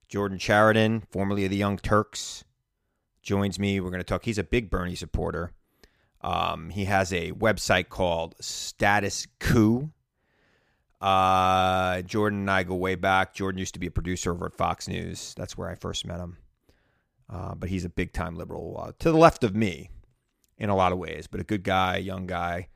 Jordan Chariton, formerly of the Young Turks, joins me. We're going to talk. He's a big Bernie supporter. Um, he has a website called Status Coup. Uh, Jordan and I go way back. Jordan used to be a producer over at Fox News. That's where I first met him. Uh, but he's a big time liberal uh, to the left of me in a lot of ways, but a good guy, young guy,